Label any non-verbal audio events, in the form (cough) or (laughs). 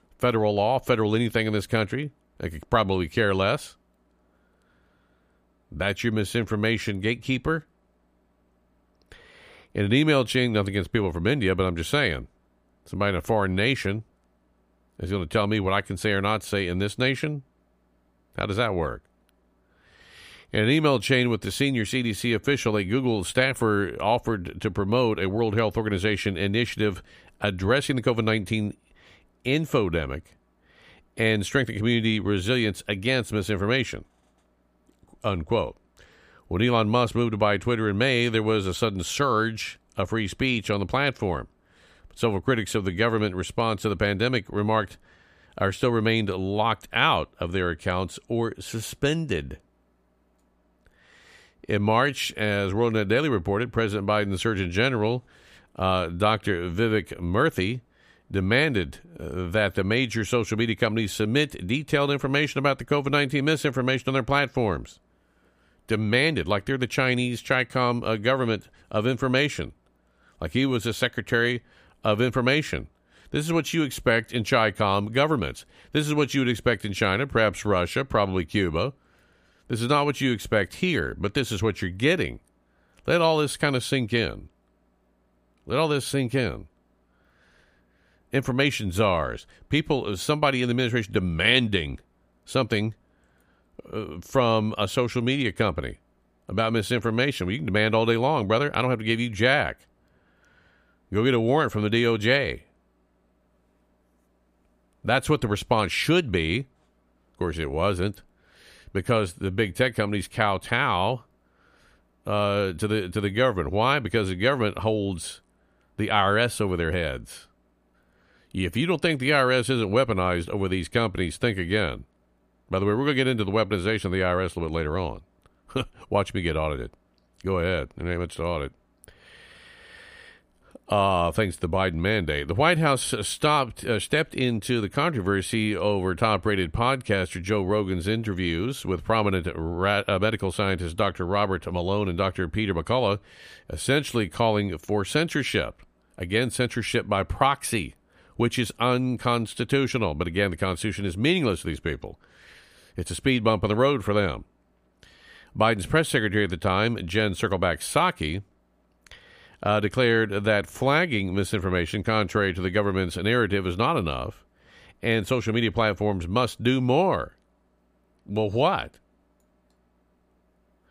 federal law, federal anything in this country. I could probably care less. That's your misinformation gatekeeper. In an email chain, nothing against people from India, but I'm just saying. Somebody in a foreign nation is going to tell me what I can say or not say in this nation? How does that work? In an email chain with the senior CDC official, a Google staffer offered to promote a World Health Organization initiative addressing the COVID 19 infodemic and strengthen community resilience against misinformation. Unquote. When Elon Musk moved to buy Twitter in May, there was a sudden surge of free speech on the platform. Several critics of the government response to the pandemic remarked, are still remained locked out of their accounts or suspended. In March, as WorldNet Daily reported, President Biden's Surgeon General, uh, Dr. Vivek Murthy, demanded uh, that the major social media companies submit detailed information about the COVID 19 misinformation on their platforms. Demanded, like they're the Chinese Chicom uh, government, of information. Like he was a secretary. Of information, this is what you expect in Chaicom governments. this is what you would expect in China, perhaps Russia, probably Cuba. This is not what you expect here, but this is what you're getting. Let all this kind of sink in. let all this sink in. Information czars people somebody in the administration demanding something uh, from a social media company about misinformation We well, can demand all day long, brother, I don't have to give you Jack. Go get a warrant from the DOJ. That's what the response should be. Of course it wasn't. Because the big tech companies kowtow uh to the to the government. Why? Because the government holds the IRS over their heads. If you don't think the IRS isn't weaponized over these companies, think again. By the way, we're gonna get into the weaponization of the IRS a little bit later on. (laughs) Watch me get audited. Go ahead. Let's you know, audit. Uh, thanks to the Biden mandate, the White House stopped uh, stepped into the controversy over top-rated podcaster Joe Rogan's interviews with prominent rat- uh, medical scientists Dr. Robert Malone and Dr. Peter McCullough, essentially calling for censorship. Again, censorship by proxy, which is unconstitutional. But again, the Constitution is meaningless to these people. It's a speed bump on the road for them. Biden's press secretary at the time, Jen Circleback Saki. Uh, declared that flagging misinformation contrary to the government's narrative is not enough and social media platforms must do more. Well, what?